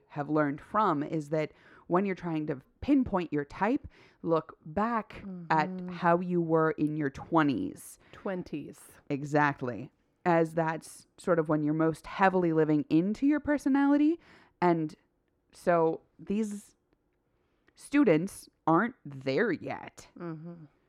have learned from is that. When you're trying to pinpoint your type, look back mm-hmm. at how you were in your 20s. 20s. Exactly. As that's sort of when you're most heavily living into your personality. And so these students aren't there yet.